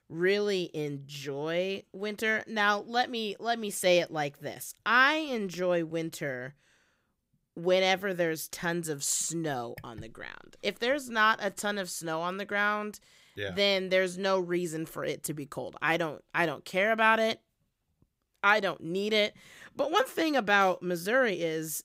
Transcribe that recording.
really enjoy winter. Now, let me let me say it like this. I enjoy winter whenever there's tons of snow on the ground. If there's not a ton of snow on the ground, yeah. then there's no reason for it to be cold. I don't I don't care about it. I don't need it. But one thing about Missouri is